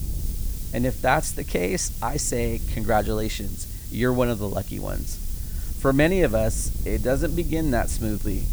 And if that's the case, I say, congratulations. You're one of the lucky ones. For many of us, it doesn't begin that smoothly.